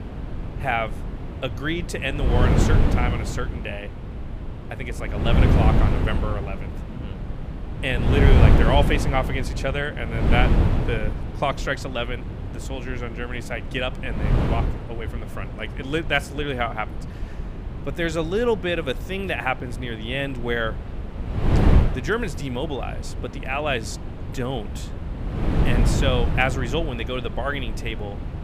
have agreed to end the war at a certain time on a certain day i think it's like 11 o'clock on november 11th mm-hmm. and literally like they're all facing off against each other and then that the clock strikes 11 the soldiers on germany's side get up and they walk away from the front like it li- that's literally how it happens but there's a little bit of a thing that happens near the end where the germans demobilize but the allies don't and so, as a result, when they go to the bargaining table,